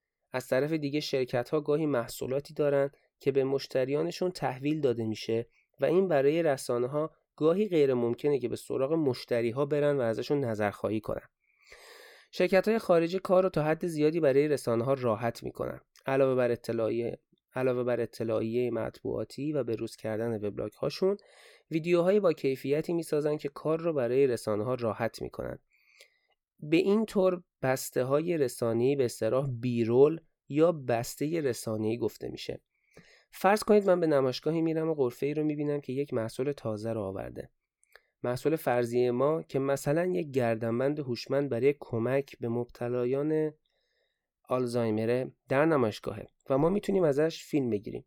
از طرف دیگه شرکت ها گاهی محصولاتی دارند که به مشتریانشون تحویل داده میشه و این برای رسانه ها گاهی غیر ممکنه که به سراغ مشتری ها برن و ازشون نظرخواهی کنن. شرکت های خارجی کار رو تا حد زیادی برای رسانه ها راحت می کنن. علاوه بر اطلاعیه علاوه بر اطلاعیه مطبوعاتی و به روز کردن وبلاگ ویدیوهایی با کیفیتی میسازند که کار رو برای رسانه ها راحت میکنند. به این طور بسته های رسانی به اصطلاح بیرول یا بسته رسانی گفته میشه. فرض کنید من به نمایشگاهی میرم و قرفه ای رو میبینم که یک محصول تازه رو آورده. محصول فرضی ما که مثلا یک گردنبند هوشمند برای کمک به مبتلایان آلزایمره در نمایشگاهه و ما میتونیم ازش فیلم بگیریم.